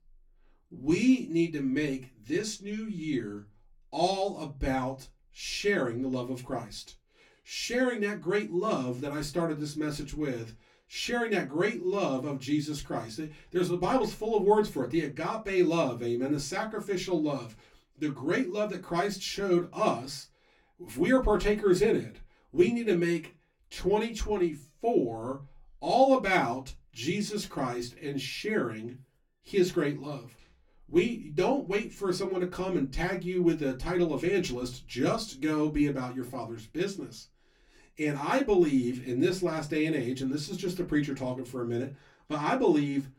We need to make this new year all about sharing the love of Christ. Sharing that great love that I started this message with, sharing that great love of Jesus Christ. There's the Bible's full of words for it. The agape love, amen, the sacrificial love, the great love that Christ showed us. If we are partakers in it, we need to make 2024 all about Jesus Christ and sharing his great love. We don't wait for someone to come and tag you with the title evangelist. Just go be about your father's business. And I believe in this last day and age, and this is just a preacher talking for a minute, but I believe